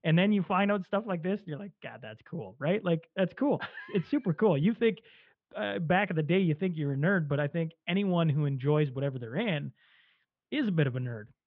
and then you find out stuff like this. And you're like, God, that's cool, right? Like that's cool. It's super cool. You think." Uh, back of the day, you think you're a nerd, but I think anyone who enjoys whatever they're in is a bit of a nerd,